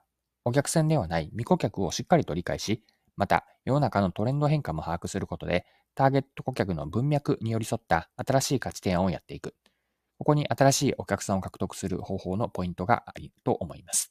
、お客さんではない未顧客をしっかりと理解し、また世の中のトレンド変化も把握することで、ターゲット顧客の文脈に寄り添った新しい価値提案をやっていく。ここに新しいお客さんを獲得する方法のポイントがあると思います